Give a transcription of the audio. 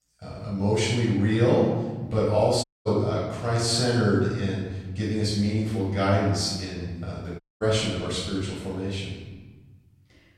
uh, emotionally real but also uh, christ-centered and giving us meaningful guidance in uh, the progression of our spiritual formation